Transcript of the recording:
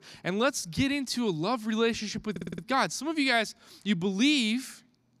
and let's get into a love relationship with God. Some of you guys, you believe,